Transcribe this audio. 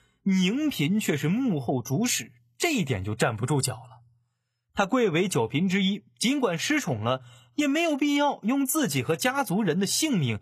宁嫔却是幕后主使，这一点就站不住脚了。她贵为九嫔之一，尽管失宠了，也没有必要用自己和家族人的性命